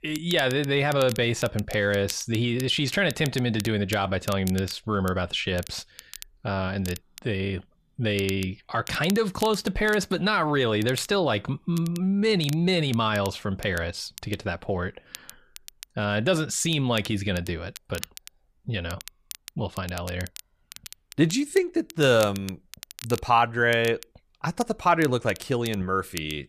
yeah they have a base up in paris he, she's trying to tempt him into doing the job by telling him this rumor about the ships uh and that they they are kind of close to paris but not really they're still like many many miles from paris to get to that port uh it doesn't seem like he's gonna do it but you know we'll find out later did you think that the um, the padre? I thought the padre looked like Killian Murphy,